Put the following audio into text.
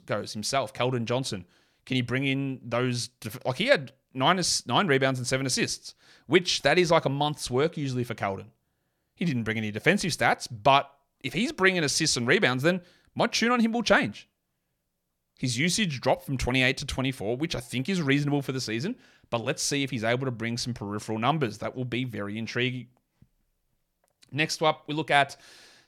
goes himself, Calden Johnson. Can he bring in those? Diff- like, he had nine, nine rebounds and seven assists, which that is like a month's work usually for Calden. He didn't bring any defensive stats. But if he's bringing assists and rebounds, then my tune on him will change. His usage dropped from 28 to 24, which I think is reasonable for the season. But let's see if he's able to bring some peripheral numbers. That will be very intriguing. Next up, we look at